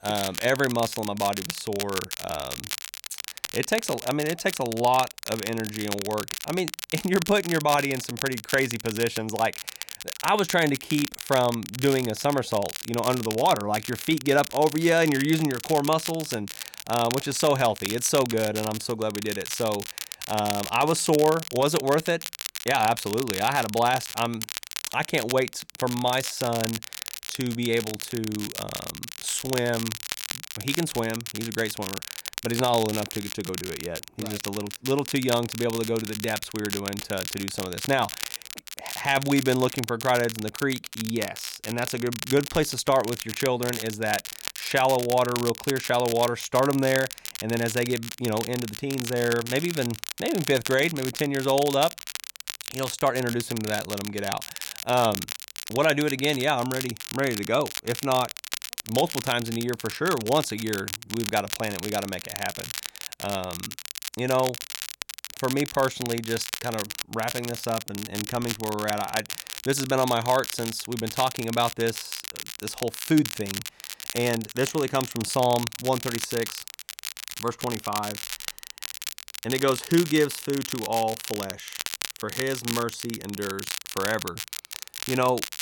Um, every muscle in my body was sore. Um, it takes a I mean, it takes a lot of energy and work. I mean, and you're putting your body in some pretty crazy positions, like. I was trying to keep from doing a somersault, you know, under the water, like your feet get up over you and you're using your core muscles and uh, which is so healthy. It's so good, and I'm so glad we did it. So um, I was sore. Was it worth it? Yeah, absolutely. I had a blast. I'm I can't wait for my son to be able to um, swim. He can swim. He's a great swimmer, but he's not old enough to to go do it yet. He's right. just a little little too young to be able to go to the depths we were doing to to do some of this now, have we been looking for crawdads in the creek? Yes, and that's a good good place to start with your children. Is that shallow water, real clear shallow water? Start them there, and then as they get you know into the teens, there maybe even maybe in fifth grade, maybe ten years old up, you know, start introducing them to that. Let them get out. Um, Would I do it again? Yeah, I'm ready. I'm ready to go. If not, multiple times in a year for sure. Once a year, we've got to plan it. We got to make it happen. Um, you know. For me personally, just kind of wrapping this up and, and coming to where we're at, I, this has been on my heart since we've been talking about this this whole food thing. and this really comes from Psalm 136 verse 25. And it goes, "Who gives food to all flesh? For his mercy endures forever. You know,